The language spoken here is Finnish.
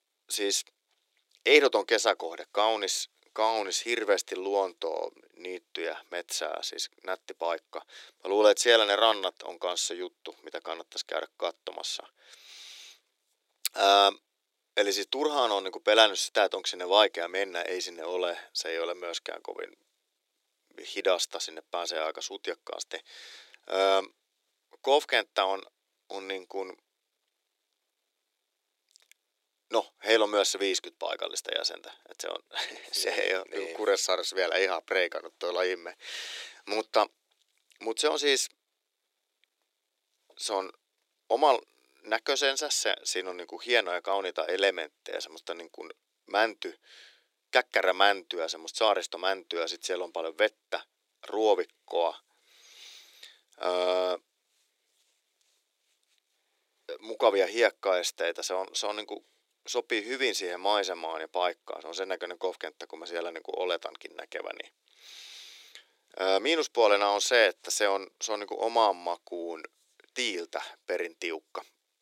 siis ehdoton kesäkohde, kaunis, kaunis hirveästi luontoa niittyjä metsää, siis nätti paikka. Mä luulen, että siellä ne rannat on kanssa juttu, mitä kannattaisi käydä katsomassa. Ö, eli siis turhaan on niinku pelännyt sitä, että onko sinne vaikea mennä, ei sinne ole, se ei ole myöskään kovin hidasta, sinne pääsee aika sutjakkaasti. Ö, golfkenttä on, on niin kuin, no heillä on myös se 50 paikallista jäsentä, että se, on... se, se ei ole niin. vielä ihan preikannut lajimme. Mutta, mut se on siis, se on omal näköisensä, se, siinä on niin kuin hienoja ja kauniita elementtejä, semmoista niin kuin mänty, käkkärämäntyä, semmoista saaristomäntyä, sitten siellä on paljon vettä, ruovikkoa. Öö, mukavia hiekkaesteitä, se on, se on niin kuin, sopii hyvin siihen maisemaan ja paikkaan, se on sen näköinen kohkenttä, kun mä siellä niin kuin oletankin näkeväni. Öö, miinuspuolena on se, että se on, se on niin kuin oman makuun tiiltä perin tiukka.